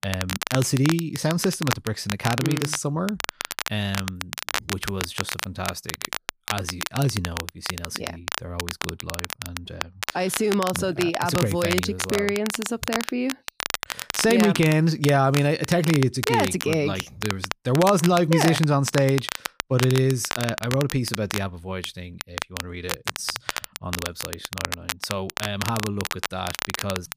L C D sound system at the Brixton Academy mm. this summer, um, which was just a fantastic as you as you know, if you've seen L C D yeah. they're always good live and um, I assume also you know, the uh, Abba voyage experience well. is up there for you same yeah. weekend yeah I mean I, technically it's a gig yeah it's a gig. Like, there was there was live musicians yeah. on stage but it is uh, I wrote a piece about the Apple Voyage thing if you want to read it it's on the website 909 9. so um, have a look at that because